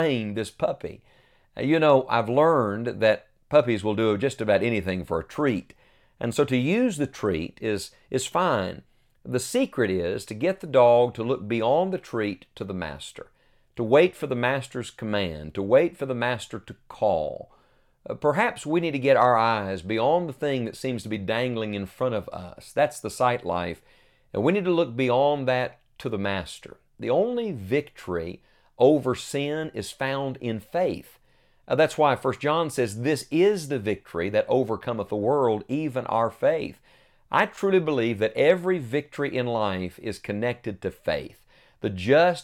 this puppy. You know, I've learned that puppies will do just about anything for a treat. And so to use the treat is, is fine. The secret is to get the dog to look beyond the treat to the master, to wait for the master's command, to wait for the master to call. Perhaps we need to get our eyes beyond the thing that seems to be dangling in front of us. That's the sight life. And we need to look beyond that to the Master. The only victory over sin is found in faith. That's why 1 John says, This is the victory that overcometh the world, even our faith. I truly believe that every victory in life is connected to faith. The